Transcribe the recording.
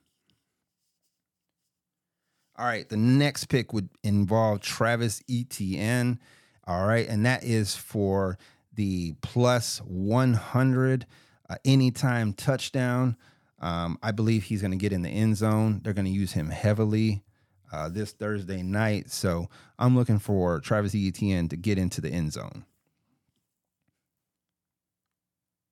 All right, the next pick would involve Travis Etienne. All right. And that is for the plus 100 uh, anytime touchdown. Um, I believe he's going to get in the end zone. They're going to use him heavily uh, this Thursday night. So I'm looking for Travis Etienne to get into the end zone.